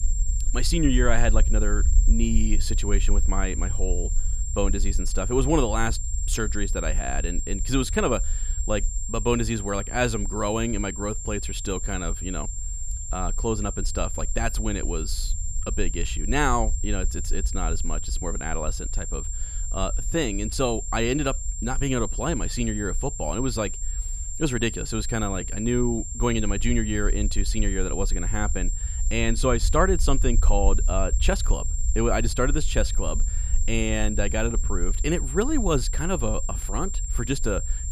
my senior year I had like another knee situation with my my whole bone disease and stuff. It was one of the last surgeries that I had, and because it was kind of a like. But bone disease, where like as I'm growing and my growth plates are still kind of you know uh, closing up and stuff, like that's when it was a big issue. Now you know it's it's, it's not as much. It's more of an adolescent type of uh, thing. And so I ended up not being able to play my senior year of football. And it was like it was ridiculous. It was kind of like I knew going into my junior year into senior year that it wasn't going to happen. And so I started something called uh chess club. It I just started this chess club. And I got it approved, and it really was kind of a, a front for just a